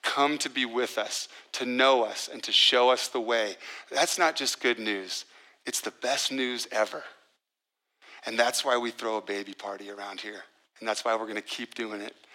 come to be with us, to know us, and to show us the way. That's not just good news, it's the best news ever. And that's why we throw a baby party around here. And that's why we're going to keep doing it.